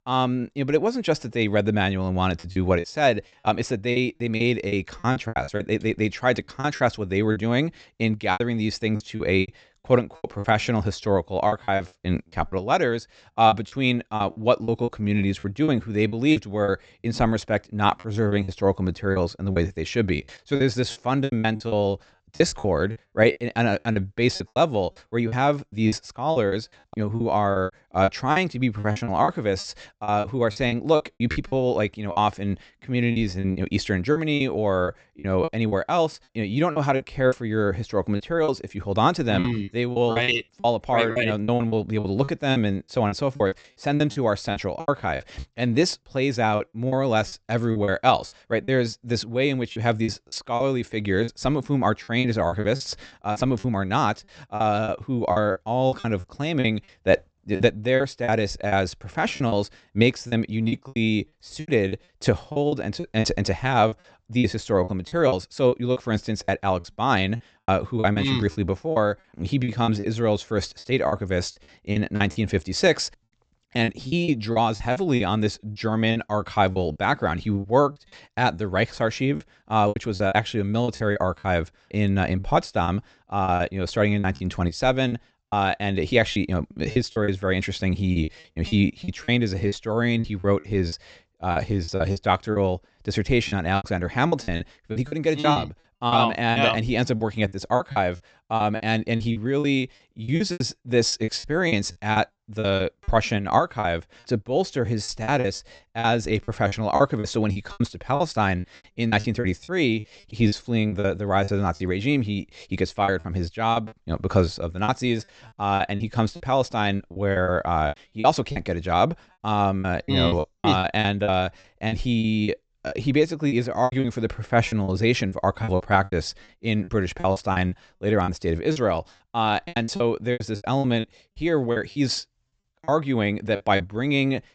Um, you know, but it wasn't just that they read the manual and wanted to do what it said. Um, it's that they they made a contrast, right? They, they they tried to contrast what they were doing in gathering these things to a quote unquote professional historical archive in capital letters uh, between uh, what local communities were doing, who they believed were in some respect not preserving historical materials in the way that they should be. So there's this fundamental discord right in, on, a, on a basic level where you have these scholars you know who are uh, trying to be professional archivists uh, who are saying look you people like you know often in communities in you know, eastern Germany or you know anywhere else you know you don't know how to care for your historical materials if you hold on to them they will right. fall apart right, right. You know, no one will be able to look at them and so on and so forth send them to our central archive and this plays out more or less everywhere else right there's this way in which you have these scholarly figures some of whom are trained as archivists, uh, some of whom are not, uh, who are all kind of claiming that th- that their status as professionals makes them uniquely suited to hold and to, and, to, and to have these historical materials. So you look, for instance, at Alex Bine, uh, who I mentioned mm. briefly before, he becomes Israel's first state archivist in 1956 and he draws heavily on this german archival background he worked at the reichsarchiv uh, which was uh, actually a military archive in uh, in potsdam uh, you know starting in 1927 uh, and he actually you know his story is very interesting he you know, he he trained as a historian he wrote his uh, his uh, his doctoral dissertation on alexander hamilton but he couldn't get a job mm. um, well, and yeah. and he ends up working at this archive um, and and he really uses this experience at the Prussian archive to bolster his status as a professional archivist. So when he comes to Palestine in 1933, he's fleeing the the rise of the Nazi regime. He he gets fired from his job, you know, because of the Nazis, uh, and he comes to Palestine where uh, he also can't get a job. Um, uh, you mm-hmm. know, uh, and uh, and he uh, he basically is arguing for the professionalization of archival practice in British Palestine later on the state of Israel. Uh, and so there's this element here where he's. Arguing that by bringing